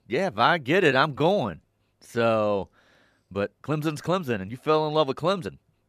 yeah, if I get it, I'm going. So, but Clemson's Clemson and you fell in love with Clemson.